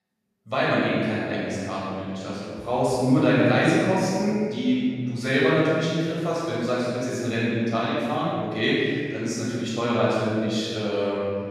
weil man eben kein eigenes Kart benötigt. Also du brauchst nur deine Reisekosten, die du selber natürlich im Griff hast. Wenn du sagst, du willst jetzt ein Rennen in Italien fahren, okay, dann ist es natürlich teurer, als wenn du dich